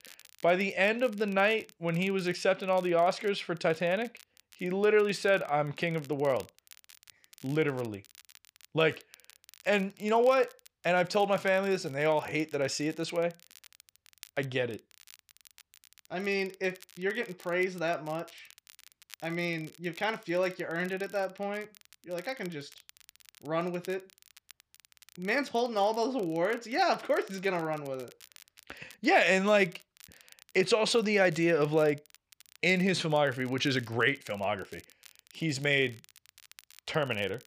by the end of the night when he was accepting all the oscars for titanic he literally said i'm king of the world literally like and you know what and I've told my family this, and they all hate that I see it this way. I get it. I mean, if you're getting praised that much, I mean, you kind of feel like you earned it at that point. You're like, I can just run with it. Man's holding all those awards. Yeah, of course he's going to run with it. Yeah, and like, it's also the idea of like, in his filmography, which is a great filmography, he's made Terminator,